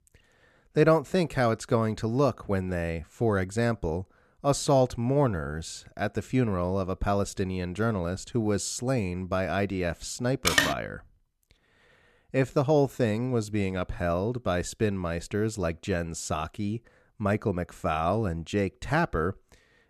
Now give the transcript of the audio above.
they don't think how it's going to look when they for example assault mourners at the funeral of a palestinian journalist who was slain by idf sniper fire if the whole thing was being upheld by spinmeisters like jen saki. Michael McFowl and Jake Tapper,